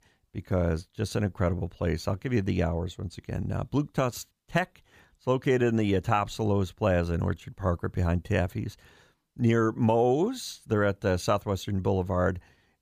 because just an incredible place i'll give you the hours once again now blue tusk tech is located in the uh, topselo's plaza in orchard park or behind taffy's Near Moe's. They're at the Southwestern Boulevard.